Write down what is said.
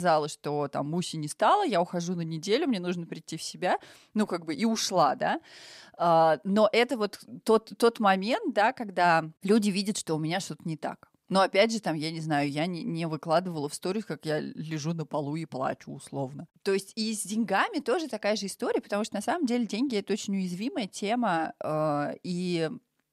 что там Муси не стала, я ухожу на неделю, мне нужно прийти в себя, ну как бы и ушла, да, э, но это вот тот тот момент, да когда люди видят, что у меня что-то не так. Но опять же, там, я не знаю, я не, не выкладывала в сторис, как я лежу на полу и плачу, условно. То есть и с деньгами тоже такая же история, потому что, на самом деле, деньги — это очень уязвимая тема, э, и